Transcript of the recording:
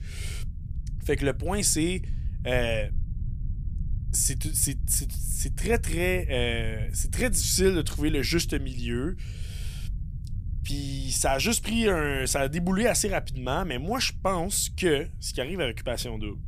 Fait que le point, c'est. Euh, c'est, c'est, c'est, c'est très, très. Euh, c'est très difficile de trouver le juste milieu. Puis ça a juste pris un. Ça a déboulé assez rapidement. Mais moi, je pense que ce qui arrive à l'occupation double.